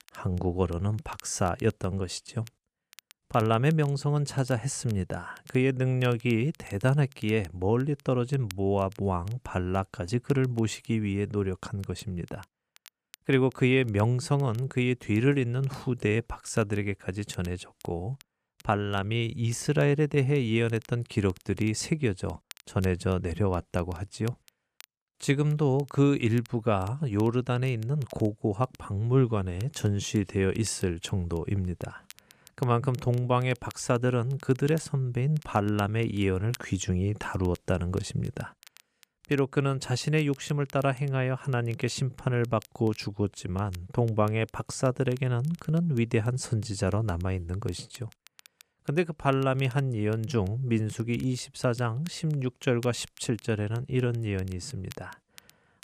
한국어로는 박사였던 것이죠. 발람의 명성은 찾아했습니다. 그의 능력이 대단했기에 멀리 떨어진 모압왕 발라까지 그를 모시기 위해 노력한 것입니다. 그리고 그의 명성은 그의 뒤를 잇는 후대의 박사들에게까지 전해졌고 발람이 이스라엘에 대해 예언했던 기록들이 새겨져 전해져 내려왔다고 하지요. 지금도 그 일부가 요르단에 있는 고고학 박물관에 전시되어 있을 정도입니다. 그만큼 동방의 박사들은 그들의 선배인 발람의 예언을 귀중히 다루었다는 것입니다. 비록 그는 자신의 욕심을 따라 행하여 하나님께 심판을 받고 죽었지만, 동방의 박사들에게는 그는 위대한 선지자로 남아있는 것이죠. 근데 그 발람이 한 예언 중 민숙이 24장 16절과 17절에는 이런 예언이 있습니다.